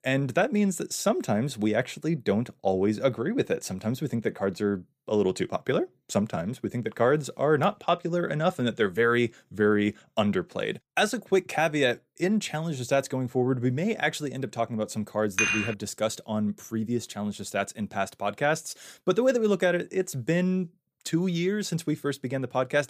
and that means that sometimes we actually don't always agree with it. Sometimes we think that cards are a little too popular. Sometimes we think that cards are not popular enough, and that they're very, very underplayed. As a quick caveat, in challenge stats going forward, we may actually end up talking about some cards that we have discussed on previous challenge stats in past podcasts. But the way that we look at it, it's been. Two years since we first began the podcast.